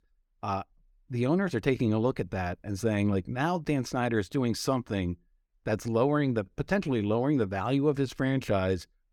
uh, the owners are taking a look at that and saying like now dan snyder is doing something that's lowering the potentially lowering the value of his franchise